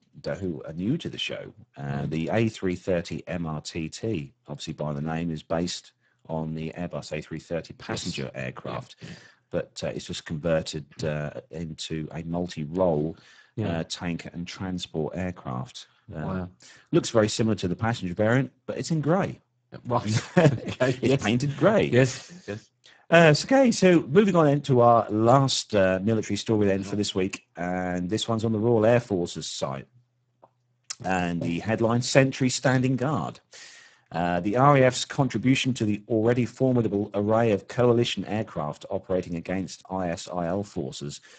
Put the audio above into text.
who, who are new to the show, uh, mm. the A330 MRTT, obviously by the name, is based on the Airbus A330 passenger yes. aircraft. Yeah, yeah. But uh, it's just converted uh, into a multi role yeah. uh, tanker and transport aircraft. Uh, wow. Looks very similar to the passenger variant, but it's in grey. Right. it's yes. painted grey. Yes, yes. Uh, okay, so moving on then to our last uh, military story then for this week, and this one's on the Royal Air Force's site, and the headline: "Sentry Standing Guard." Uh, the RAF's contribution to the already formidable array of coalition aircraft operating against ISIL forces